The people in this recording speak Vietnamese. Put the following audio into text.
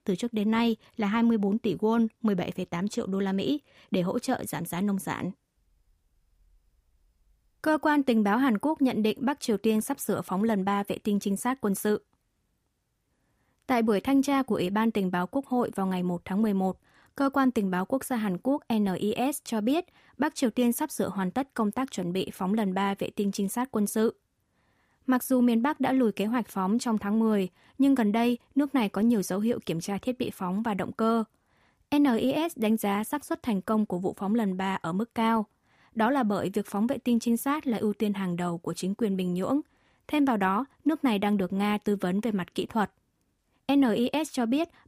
từ trước đến nay là 24 tỷ won, 17,8 triệu đô la Mỹ, để hỗ trợ giảm giá nông sản. Cơ quan tình báo Hàn Quốc nhận định Bắc Triều Tiên sắp sửa phóng lần 3 vệ tinh trinh sát quân sự. Tại buổi thanh tra của Ủy ban tình báo Quốc hội vào ngày 1 tháng 11, cơ quan tình báo quốc gia Hàn Quốc NIS cho biết Bắc Triều Tiên sắp sửa hoàn tất công tác chuẩn bị phóng lần 3 vệ tinh trinh sát quân sự. Mặc dù miền Bắc đã lùi kế hoạch phóng trong tháng 10, nhưng gần đây nước này có nhiều dấu hiệu kiểm tra thiết bị phóng và động cơ. NIS đánh giá xác suất thành công của vụ phóng lần 3 ở mức cao. Đó là bởi việc phóng vệ tinh chính xác là ưu tiên hàng đầu của chính quyền Bình Nhưỡng. Thêm vào đó, nước này đang được Nga tư vấn về mặt kỹ thuật. NIS cho biết